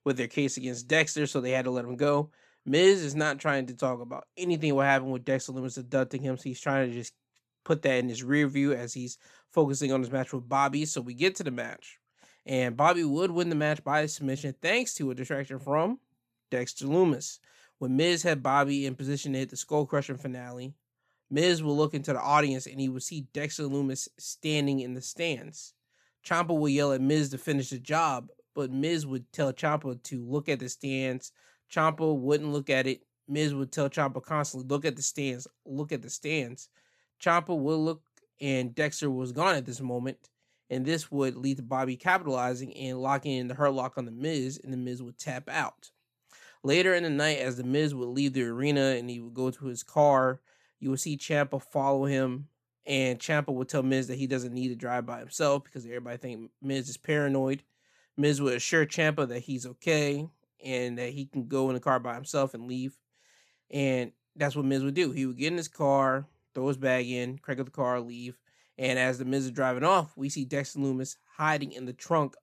with their case against Dexter, so they had to let him go. Miz is not trying to talk about anything. What happened with Dexter Loomis abducting him? So he's trying to just. Put that in his rear view as he's focusing on his match with Bobby. So we get to the match. And Bobby would win the match by submission thanks to a distraction from Dexter Loomis. When Miz had Bobby in position to hit the skull crushing finale, Miz would look into the audience and he would see Dexter Loomis standing in the stands. Ciampa would yell at Miz to finish the job, but Miz would tell Ciampa to look at the stands. Ciampa wouldn't look at it. Miz would tell Ciampa constantly look at the stands, look at the stands. Champa will look and Dexter was gone at this moment, and this would lead to Bobby capitalizing and locking in the hurt lock on the Miz, and the Miz would tap out. Later in the night, as the Miz would leave the arena and he would go to his car, you will see Champa follow him, and Champa would tell Miz that he doesn't need to drive by himself because everybody think Miz is paranoid. Miz would assure Champa that he's okay and that he can go in the car by himself and leave, and that's what Miz would do. He would get in his car. Throw his bag in, crack of the car, leave. And as the Miz is driving off, we see Dexter Loomis hiding in the trunk